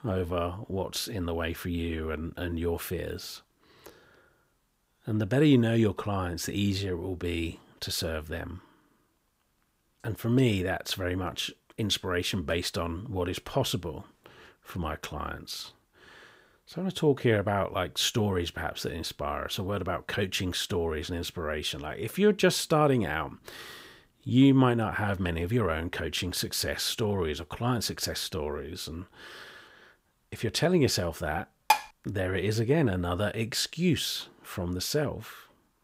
over what's in the way for you and, and your fears. And the better you know your clients, the easier it will be to serve them. And for me, that's very much. Inspiration based on what is possible for my clients. So, I want to talk here about like stories perhaps that inspire us. So a word about coaching stories and inspiration. Like, if you're just starting out, you might not have many of your own coaching success stories or client success stories. And if you're telling yourself that, there it is again, another excuse from the self.